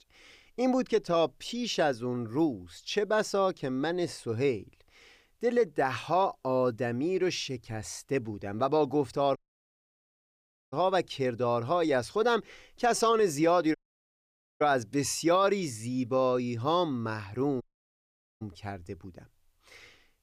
این بود که تا پیش از اون روز چه بسا که من سهیل دل دهها آدمی رو شکسته بودم و با گفتارها و کردارهایی از خودم کسان زیادی رو از بسیاری زیبایی ها محروم کرده بودم